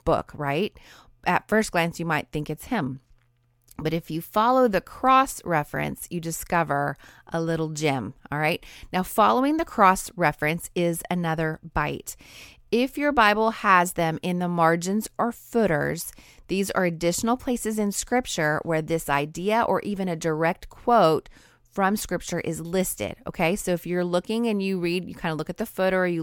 book, right? At first glance you might think it's him. But if you follow the cross-reference, you discover a little gem, all right? Now following the cross-reference is another bite. If your Bible has them in the margins or footers, these are additional places in scripture where this idea or even a direct quote from scripture is listed, okay? So if you're looking and you read you kind of look at the footer or you